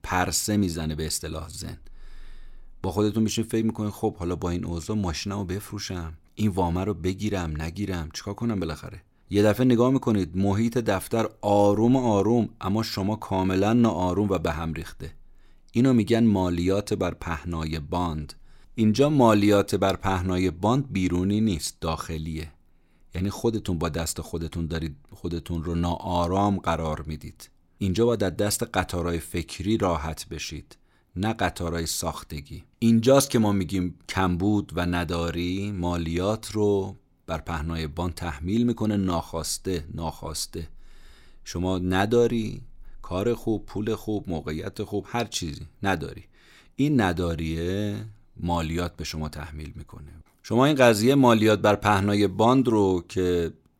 پرسه میزنه به اصطلاح ذهن با خودتون میشین فکر میکنین خب حالا با این اوضاع ماشینمو بفروشم این وامه رو بگیرم نگیرم چیکار کنم بالاخره یه دفعه نگاه میکنید محیط دفتر آروم آروم اما شما کاملا ناآروم و به هم ریخته اینو میگن مالیات بر پهنای باند اینجا مالیات بر پهنای باند بیرونی نیست داخلیه یعنی خودتون با دست خودتون دارید خودتون رو ناآرام قرار میدید اینجا باید از دست قطارهای فکری راحت بشید نه قطارهای ساختگی اینجاست که ما میگیم کمبود و نداری مالیات رو بر پهنای باند تحمیل میکنه ناخواسته ناخواسته شما نداری کار خوب پول خوب موقعیت خوب هر چیزی نداری این نداریه مالیات به شما تحمیل میکنه شما این قضیه مالیات بر پهنای باند رو